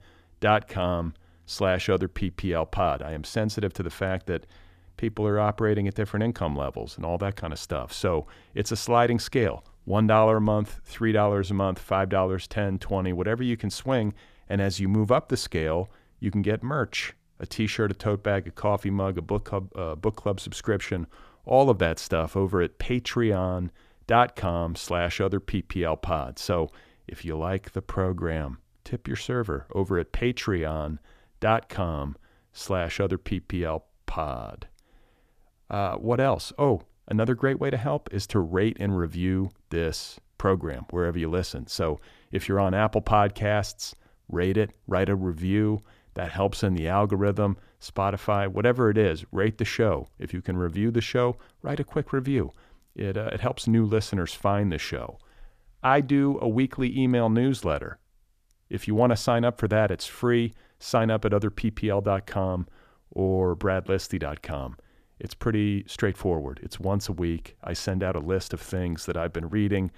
slash other ppl pod i am sensitive to the fact that people are operating at different income levels and all that kind of stuff so it's a sliding scale $1 a month, $3 a month, $5, 10, 20, whatever you can swing. And as you move up the scale, you can get merch, a t-shirt, a tote bag, a coffee mug, a book club, a book club subscription, all of that stuff over at patreon.com slash other PPL pod. So if you like the program, tip your server over at patreon.com slash other PPL pod. Uh, what else? Oh. Another great way to help is to rate and review this program wherever you listen. So if you're on Apple Podcasts, rate it, write a review. That helps in the algorithm. Spotify, whatever it is, rate the show. If you can review the show, write a quick review. It, uh, it helps new listeners find the show. I do a weekly email newsletter. If you want to sign up for that, it's free. Sign up at otherppl.com or bradlisty.com it's pretty straightforward it's once a week i send out a list of things that i've been reading